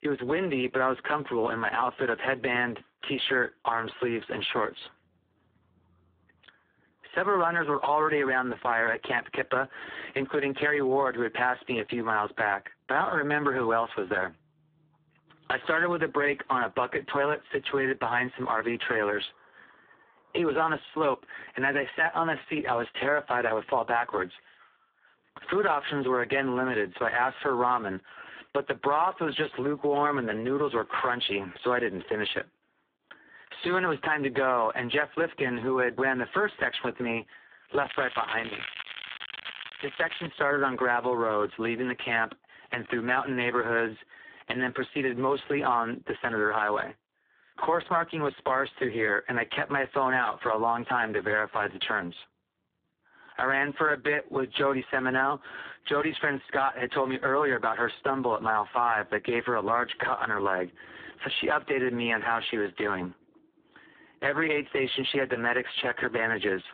It was windy, but I was comfortable in my outfit of headband, t shirt, arm sleeves, and shorts. Several runners were already around the fire at Camp Kippa, including Carrie Ward, who had passed me a few miles back, but I don't remember who else was there. I started with a break on a bucket toilet situated behind some RV trailers. It was on a slope, and as I sat on the seat, I was terrified I would fall backwards. Food options were again limited, so I asked for ramen, but the broth was just lukewarm and the noodles were crunchy, so I didn't finish it. Soon it was time to go, and Jeff Lifkin, who had ran the first section with me, left right behind me. This section started on gravel roads, leaving the camp and through mountain neighborhoods. And then proceeded mostly on the Senator Highway. Course marking was sparse through here, and I kept my phone out for a long time to verify the turns. I ran for a bit with Jody Seminell. Jody's friend Scott had told me earlier about her stumble at mile five that gave her a large cut on her leg. So she updated me on how she was doing. Every aid station, she had the medics check her bandages,